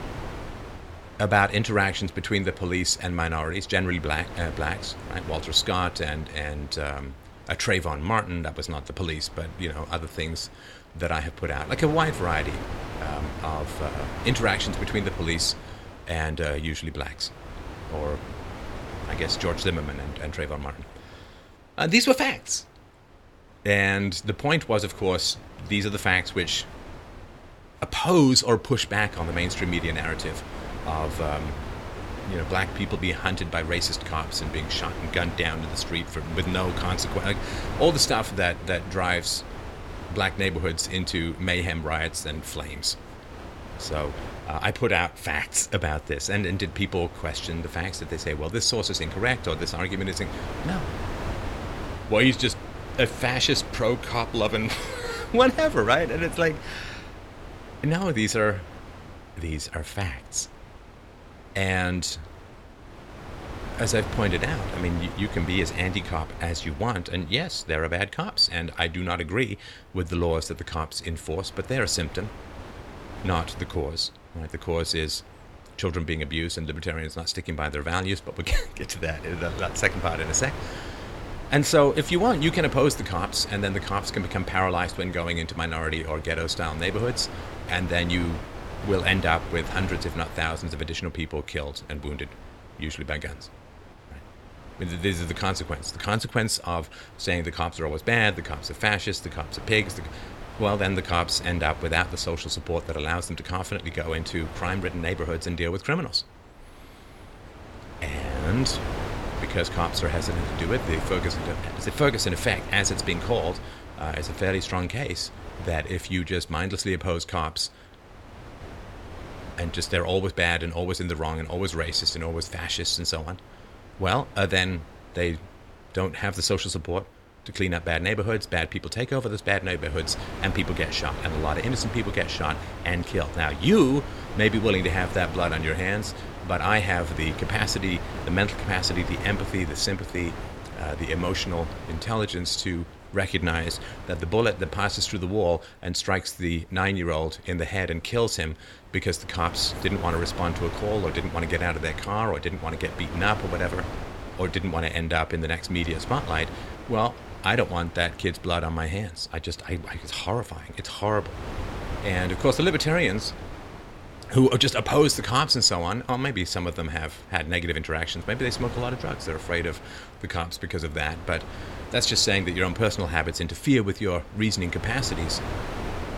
about interactions between the police and minorities, generally black, uh, blacks right Walter Scott and and um, a Trayvon Martin that was not the police but you know other things that I have put out like a wide variety um, of uh, interactions between the police and uh, usually blacks or I guess George Zimmerman and, and Trayvon Martin. Uh, these were facts. and the point was of course these are the facts which oppose or push back on the mainstream media narrative. Of um, you know, black people being hunted by racist cops and being shot and gunned down in the street for with no consequence, like all the stuff that that drives black neighborhoods into mayhem, riots, and flames. So uh, I put out facts about this, and and did people question the facts? Did they say, "Well, this source is incorrect," or this argument is inc-? no, well, he's just a fascist, pro-cop loving, whatever, right? And it's like, no, these are these are facts and as i've pointed out i mean you can be as anti cop as you want and yes there are bad cops and i do not agree with the laws that the cops enforce but they're a symptom not the cause right the cause is children being abused and libertarians not sticking by their values but we we'll can get to that in the second part in a sec and so if you want you can oppose the cops and then the cops can become paralyzed when going into minority or ghetto style neighborhoods and then you will end up with hundreds if not thousands of additional people killed and wounded, usually by guns. Right? I mean, this is the consequence. the consequence of saying the cops are always bad, the cops are fascists, the cops are pigs, the, well, then the cops end up without the social support that allows them to confidently go into crime-ridden neighborhoods and deal with criminals. and because cops are hesitant to do it, the focus, focus in effect, as it's been called, uh, is a fairly strong case that if you just mindlessly oppose cops, and just they're always bad and always in the wrong and always racist and always fascist and so on. Well, uh, then they don't have the social support to clean up bad neighborhoods. Bad people take over those bad neighborhoods and people get shot. And a lot of innocent people get shot and killed. Now, you may be willing to have that blood on your hands, but I have the capacity, the mental capacity, the empathy, the sympathy. Uh, the emotional intelligence to recognize that the bullet that passes through the wall and strikes the nine year old in the head and kills him because the cops didn't want to respond to a call or didn't want to get out of their car or didn't want to get beaten up or whatever, or didn't want to end up in the next media spotlight. Well, I don't want that kid's blood on my hands. I just, I, it's horrifying. It's horrible. And of course, the libertarians. Who just oppose the cops and so on? Or maybe some of them have had negative interactions. Maybe they smoke a lot of drugs. They're afraid of the cops because of that. But that's just saying that your own personal habits interfere with your reasoning capacities.